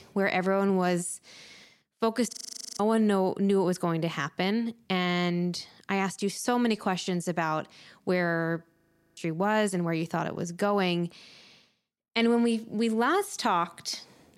where everyone was. Focused one know, knew it was going to happen. And I asked you so many questions about where industry was and where you thought it was going. And when we, we last talked,